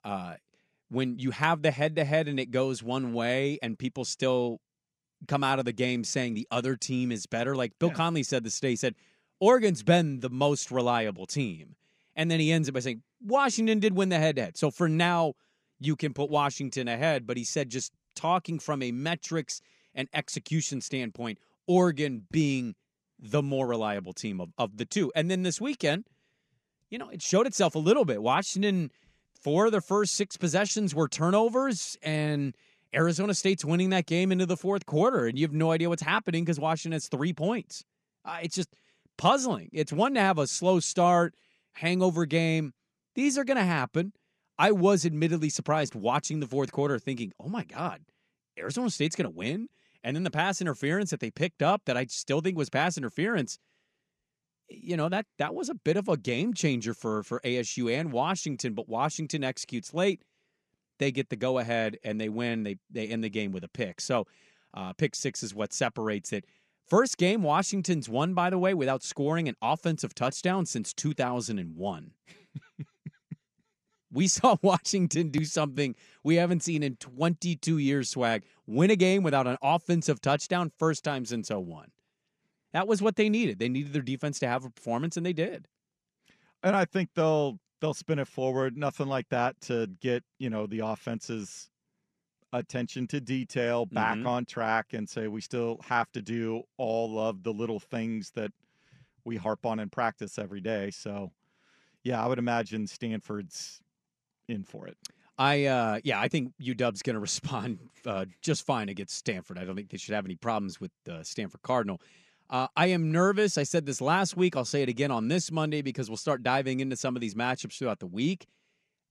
When you have the head to head and it goes one way, and people still come out of the game saying the other team is better. Like Bill yeah. Conley said this day, he said, Oregon's been the most reliable team. And then he ends it by saying, Washington did win the head to head. So for now, you can put Washington ahead. But he said, just talking from a metrics and execution standpoint, Oregon being the more reliable team of, of the two. And then this weekend, you know, it showed itself a little bit. Washington. Four of the first six possessions were turnovers, and Arizona State's winning that game into the fourth quarter. And you have no idea what's happening because Washington has three points. Uh, it's just puzzling. It's one to have a slow start, hangover game. These are going to happen. I was admittedly surprised watching the fourth quarter thinking, oh my God, Arizona State's going to win. And then the pass interference that they picked up that I still think was pass interference. You know that that was a bit of a game changer for for ASU and Washington, but Washington executes late. They get the go ahead and they win. They they end the game with a pick. So, uh, pick six is what separates it. First game Washington's won by the way without scoring an offensive touchdown since 2001. we saw Washington do something we haven't seen in 22 years. Swag win a game without an offensive touchdown first time since 01. That was what they needed. They needed their defense to have a performance, and they did. And I think they'll they'll spin it forward. Nothing like that to get you know the offenses attention to detail back mm-hmm. on track and say we still have to do all of the little things that we harp on in practice every day. So, yeah, I would imagine Stanford's in for it. I uh, yeah, I think UW's Dub's going to respond uh, just fine against Stanford. I don't think they should have any problems with uh, Stanford Cardinal. Uh, I am nervous. I said this last week. I'll say it again on this Monday because we'll start diving into some of these matchups throughout the week.